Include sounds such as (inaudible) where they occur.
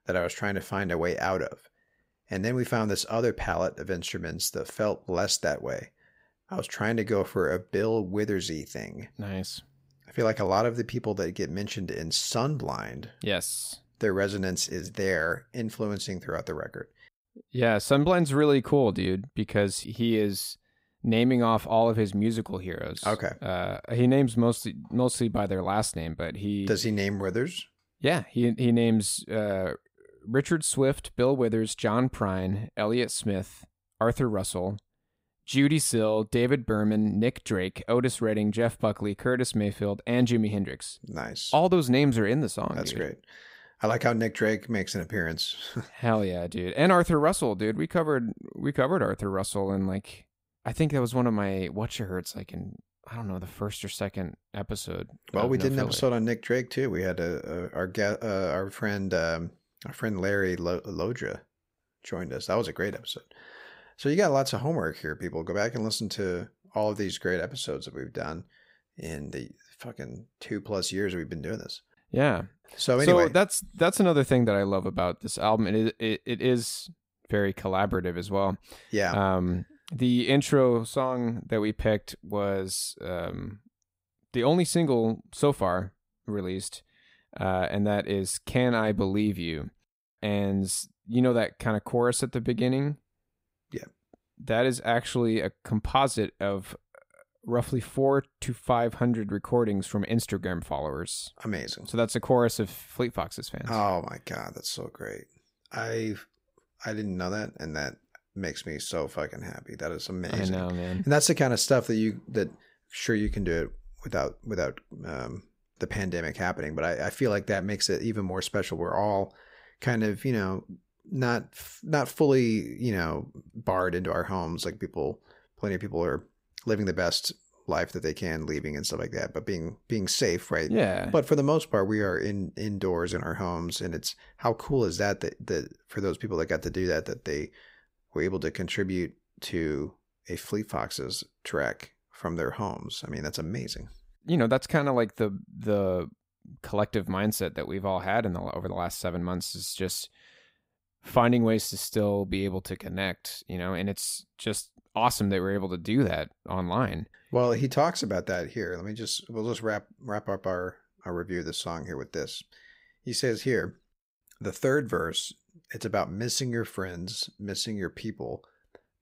that I was trying to find a way out of. And then we found this other palette of instruments that felt less that way. I was trying to go for a Bill Withersy thing. Nice. I feel like a lot of the people that get mentioned in Sunblind, yes, their resonance is there, influencing throughout the record. Yeah, Sunblind's really cool, dude, because he is naming off all of his musical heroes. Okay. Uh, he names mostly mostly by their last name, but he does he name Withers? Yeah, he he names. Uh, Richard Swift, Bill Withers, John Prine, Elliot Smith, Arthur Russell, Judy Sill, David Berman, Nick Drake, Otis Redding, Jeff Buckley, Curtis Mayfield and Jimi Hendrix. Nice. All those names are in the song That's dude. great. I like how Nick Drake makes an appearance. (laughs) Hell yeah, dude. And Arthur Russell, dude, we covered we covered Arthur Russell and like I think that was one of my whatcha hurts like in I don't know the first or second episode. Well, we no did Filly. an episode on Nick Drake too. We had a, a our ga, uh, our friend um our friend Larry L- Lodra joined us that was a great episode so you got lots of homework here people go back and listen to all of these great episodes that we've done in the fucking 2 plus years we've been doing this yeah so anyway so that's that's another thing that i love about this album it is, it is very collaborative as well yeah um the intro song that we picked was um, the only single so far released uh, and that is, can I believe you? And you know that kind of chorus at the beginning. Yeah, that is actually a composite of roughly four to five hundred recordings from Instagram followers. Amazing. So that's a chorus of Fleet Foxes fans. Oh my god, that's so great. I I didn't know that, and that makes me so fucking happy. That is amazing. I know, man. And that's the kind of stuff that you that sure you can do it without without. um the pandemic happening, but I, I feel like that makes it even more special. We're all kind of, you know, not not fully, you know, barred into our homes. Like people, plenty of people are living the best life that they can, leaving and stuff like that. But being being safe, right? Yeah. But for the most part, we are in indoors in our homes, and it's how cool is that that, that for those people that got to do that that they were able to contribute to a Fleet Foxes trek from their homes. I mean, that's amazing. You know that's kind of like the the collective mindset that we've all had in the, over the last seven months is just finding ways to still be able to connect. You know, and it's just awesome that we're able to do that online. Well, he talks about that here. Let me just we'll just wrap wrap up our our review of this song here with this. He says here the third verse it's about missing your friends, missing your people,